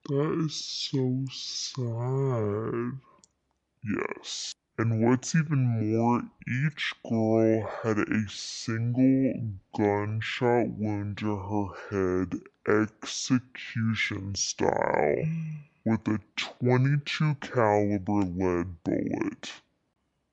That is so sad. Yes. And what's even more, each girl had a single gunshot wound to her head, execution style, mm. with a 22 caliber lead bullet.